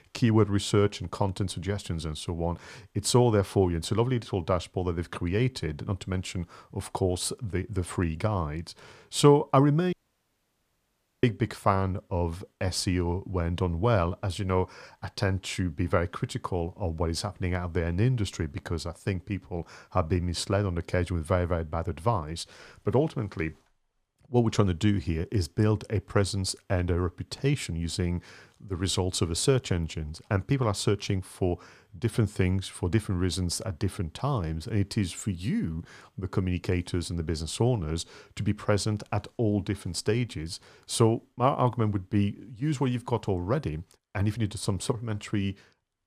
keyword research and content suggestions and so on, it's all there for you. It's a lovely little dashboard that they've created, not to mention, of course, the, the free guides. So I remain... big, big fan of SEO when done well. As you know, I tend to be very critical of what is happening out there in the industry because I think people have been misled on occasion with very, very bad advice. But ultimately, what we're trying to do here is build a presence and a reputation using the results of the search engines. And people are searching for different things for different reasons at different times. And it is for you, the communicators and the business owners, to be present at all different stages. So, my argument would be use what you've got already. And if you need some supplementary